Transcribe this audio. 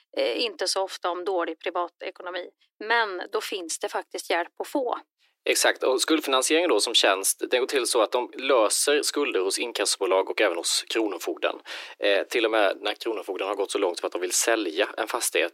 inte så ofta om dålig privatekonomi. Men då finns det faktiskt hjälp att få. Exakt. Och skuldfinansieringen då som tjänst, den går till så att de löser skulder hos inkassobolag och även hos Kronofogden. Eh, till och med när Kronofogden har gått så långt som att de vill sälja en